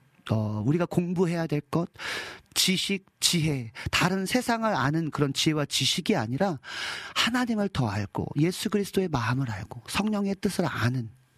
어, 우리가 공부해야 될 것, 지식, 지혜, 다른 세상을 아는 그런 지혜와 지식이 아니라 하나님을 더 알고 예수 그리스도의 마음을 알고 성령의 뜻을 아는